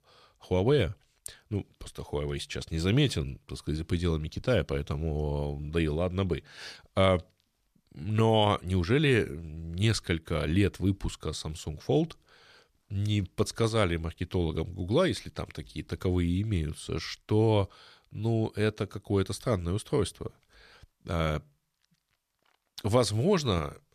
Huawei Ну, просто Huawei сейчас не заметен, так сказать, за пределами Китая, поэтому, да и ладно бы. Но неужели несколько лет выпуска Samsung Fold не подсказали маркетологам Гугла, если там такие таковые имеются, что ну, это какое-то странное устройство? Возможно,